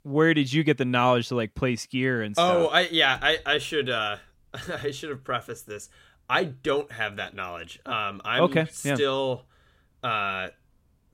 where did you get the knowledge to like place gear and stuff? Oh, I, yeah. I, I should uh I should have prefaced this. I don't have that knowledge. Um, I'm okay, still yeah. uh